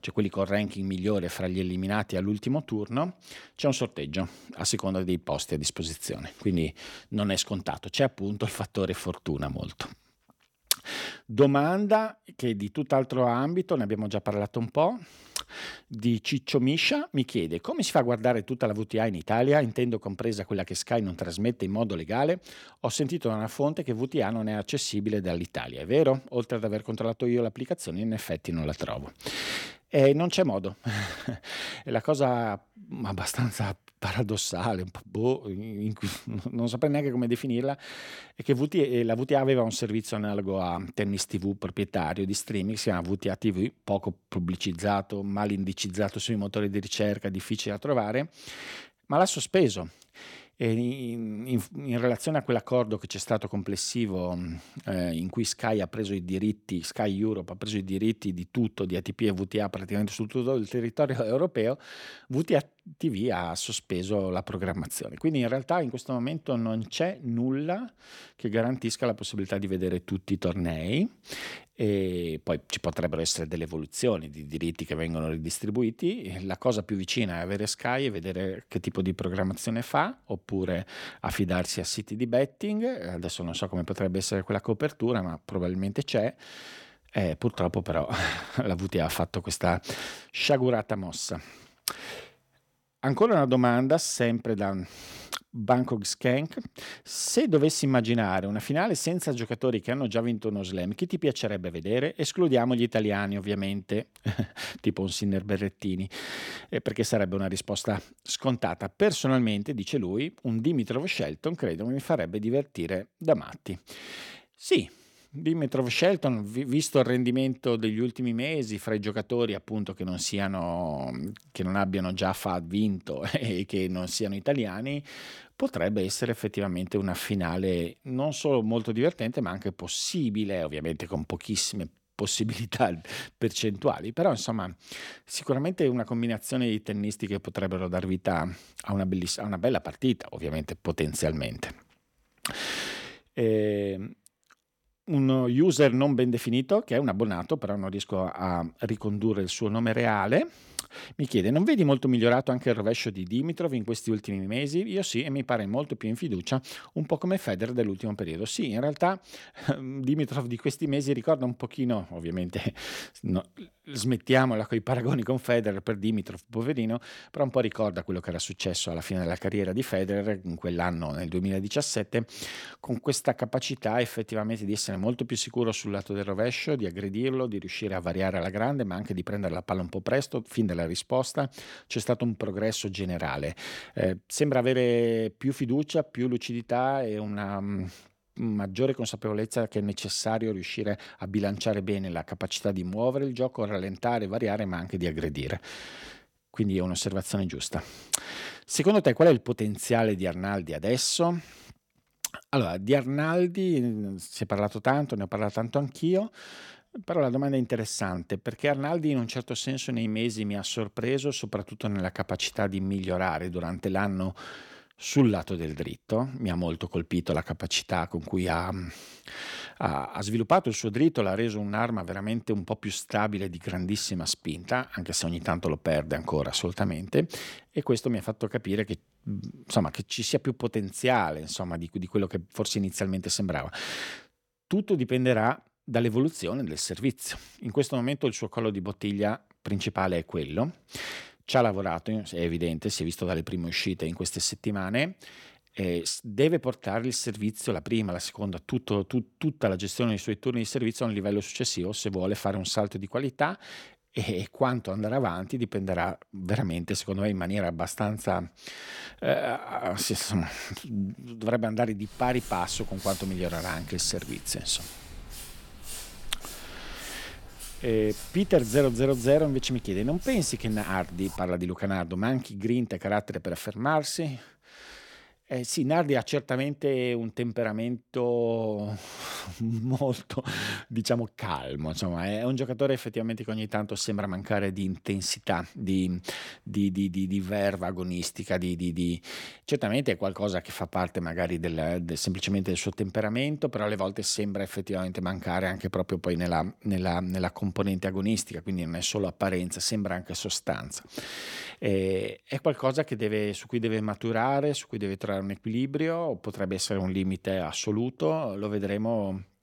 cioè quelli con il ranking migliore fra gli eliminati all'ultimo turno, c'è un sorteggio a seconda dei posti a disposizione. Quindi non è scontato, c'è appunto il fattore fortuna, molto domanda che è di tutt'altro ambito, ne abbiamo già parlato un po'. Di Ciccio Miscia mi chiede: Come si fa a guardare tutta la VTA in Italia? Intendo compresa quella che Sky non trasmette in modo legale. Ho sentito da una fonte che VTA non è accessibile dall'Italia. È vero? Oltre ad aver controllato io l'applicazione, in effetti non la trovo. E non c'è modo. è la cosa abbastanza paradossale un po' boh in, in, non saprei neanche come definirla è che VT, la VTA aveva un servizio analogo a Tennis TV proprietario di streaming si chiama VTA TV poco pubblicizzato mal indicizzato sui motori di ricerca difficile da trovare ma l'ha sospeso e in, in, in relazione a quell'accordo che c'è stato complessivo eh, in cui Sky ha preso i diritti Sky Europe ha preso i diritti di tutto di ATP e VTA praticamente su tutto il territorio europeo VTA TV ha sospeso la programmazione. Quindi in realtà in questo momento non c'è nulla che garantisca la possibilità di vedere tutti i tornei e poi ci potrebbero essere delle evoluzioni di diritti che vengono ridistribuiti. La cosa più vicina è avere Sky e vedere che tipo di programmazione fa oppure affidarsi a siti di betting. Adesso non so come potrebbe essere quella copertura ma probabilmente c'è. Eh, purtroppo però la VT ha fatto questa sciagurata mossa. Ancora una domanda, sempre da Bangkok Skank, se dovessi immaginare una finale senza giocatori che hanno già vinto uno slam, chi ti piacerebbe vedere? Escludiamo gli italiani ovviamente, tipo un Sinner Berrettini, eh, perché sarebbe una risposta scontata. Personalmente, dice lui, un Dimitrov Shelton credo mi farebbe divertire da matti. Sì. Dimitrov Shelton, visto il rendimento degli ultimi mesi fra i giocatori appunto che non siano, che non abbiano già fa vinto e che non siano italiani, potrebbe essere effettivamente una finale non solo molto divertente, ma anche possibile. Ovviamente con pochissime possibilità percentuali. Però, insomma, sicuramente una combinazione di tennisti che potrebbero dar vita a una, belliss- a una bella partita, ovviamente potenzialmente. E... Un user non ben definito che è un abbonato, però non riesco a ricondurre il suo nome reale mi chiede non vedi molto migliorato anche il rovescio di Dimitrov in questi ultimi mesi io sì e mi pare molto più in fiducia un po' come Federer dell'ultimo periodo sì in realtà Dimitrov di questi mesi ricorda un pochino ovviamente no, smettiamola con i paragoni con Federer per Dimitrov poverino però un po' ricorda quello che era successo alla fine della carriera di Federer in quell'anno nel 2017 con questa capacità effettivamente di essere molto più sicuro sul lato del rovescio di aggredirlo, di riuscire a variare la grande ma anche di prendere la palla un po' presto fin la risposta c'è stato un progresso generale eh, sembra avere più fiducia più lucidità e una um, maggiore consapevolezza che è necessario riuscire a bilanciare bene la capacità di muovere il gioco rallentare variare ma anche di aggredire quindi è un'osservazione giusta secondo te qual è il potenziale di arnaldi adesso allora di arnaldi si è parlato tanto ne ho parlato tanto anch'io però la domanda è interessante perché Arnaldi in un certo senso nei mesi mi ha sorpreso soprattutto nella capacità di migliorare durante l'anno sul lato del dritto, mi ha molto colpito la capacità con cui ha, ha, ha sviluppato il suo dritto, l'ha reso un'arma veramente un po' più stabile di grandissima spinta, anche se ogni tanto lo perde ancora assolutamente, e questo mi ha fatto capire che, insomma, che ci sia più potenziale insomma, di, di quello che forse inizialmente sembrava. Tutto dipenderà. Dall'evoluzione del servizio. In questo momento il suo collo di bottiglia principale è quello: ci ha lavorato, è evidente, si è visto dalle prime uscite in queste settimane. E deve portare il servizio, la prima, la seconda, tutto, tu, tutta la gestione dei suoi turni di servizio a un livello successivo. Se vuole fare un salto di qualità, e quanto andare avanti dipenderà veramente, secondo me, in maniera abbastanza. Eh, sono, dovrebbe andare di pari passo con quanto migliorerà anche il servizio. Insomma. E Peter 000 invece mi chiede non pensi che Nardi parla di Luca Nardo ma anche Grint ha carattere per affermarsi eh sì Nardi ha certamente un temperamento molto diciamo calmo Insomma, è un giocatore effettivamente che ogni tanto sembra mancare di intensità di, di, di, di, di verve agonistica di, di, di... certamente è qualcosa che fa parte magari del, de, semplicemente del suo temperamento però alle volte sembra effettivamente mancare anche proprio poi nella, nella, nella componente agonistica quindi non è solo apparenza sembra anche sostanza eh, è qualcosa che deve, su cui deve maturare su cui deve trovare un equilibrio, potrebbe essere un limite assoluto, lo vedremo